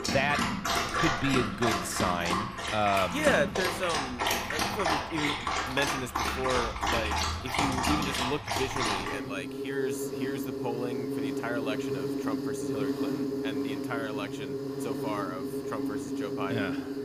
that could be a good sign um Yeah there's um I feel like we've even mentioned this before, like if you even just look visually at like, here's, here's the polling for the entire election of Trump versus Hillary Clinton and the entire election so far of Trump versus Joe Biden. Yeah.